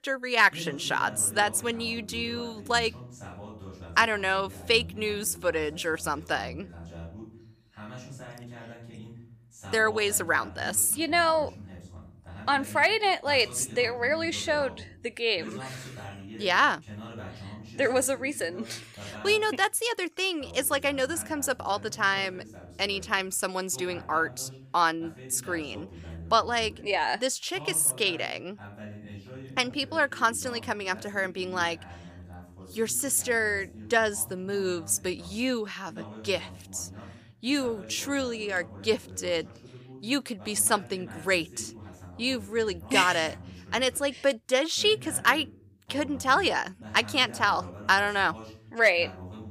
reaction shots. That's when you do like I don't know fake news footage or something. There are ways around this, you know. On Friday Night Lights, they rarely showed the game. Yeah. There was a reason. well, you know, that's the other thing. It's like, I know this comes up all the time, anytime someone's doing art on screen, but like, yeah. this chick is skating, and people are constantly coming up to her and being like, Your sister does the moves, but you have a gift. You truly are gifted. You could be something great. You've really got it. and it's like, But does she? Because I. Couldn't tell you. I can't tell. I don't know. Right.